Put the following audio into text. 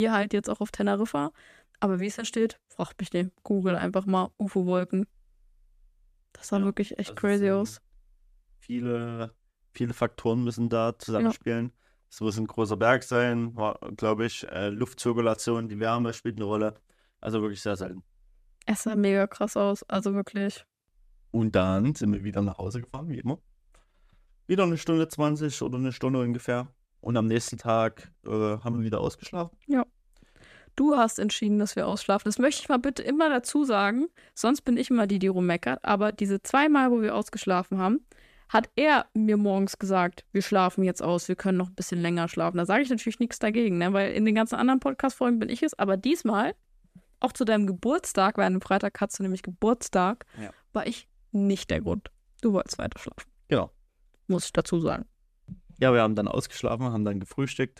halt jetzt auch auf Teneriffa. Aber wie es entsteht, fragt mich nicht. Google einfach mal UFO-Wolken. Das sah ja, wirklich echt crazy ist, aus. Ähm Viele, viele Faktoren müssen da zusammenspielen. Ja. Es muss ein großer Berg sein, glaube ich. Luftzirkulation, die Wärme spielt eine Rolle. Also wirklich sehr selten. Es sah mega krass aus, also wirklich. Und dann sind wir wieder nach Hause gefahren, wie immer. Wieder eine Stunde 20 oder eine Stunde ungefähr. Und am nächsten Tag äh, haben wir wieder ausgeschlafen. Ja. Du hast entschieden, dass wir ausschlafen. Das möchte ich mal bitte immer dazu sagen. Sonst bin ich immer die, die rummeckert. Aber diese zweimal wo wir ausgeschlafen haben, hat er mir morgens gesagt, wir schlafen jetzt aus, wir können noch ein bisschen länger schlafen? Da sage ich natürlich nichts dagegen, ne? weil in den ganzen anderen Podcast-Folgen bin ich es. Aber diesmal, auch zu deinem Geburtstag, weil an einem Freitag hattest du nämlich Geburtstag, ja. war ich nicht der Grund. Du wolltest weiter schlafen. Genau. Muss ich dazu sagen. Ja, wir haben dann ausgeschlafen, haben dann gefrühstückt